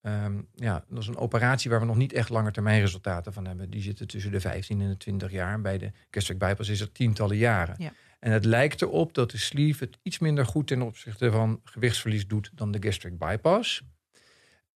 um, ja, dat is een operatie waar we nog niet echt lange termijn resultaten van hebben. Die zitten tussen de 15 en de 20 jaar. Bij de gastric bypass is dat tientallen jaren. Ja. En het lijkt erop dat de sleeve het iets minder goed ten opzichte van gewichtsverlies doet dan de gastric bypass.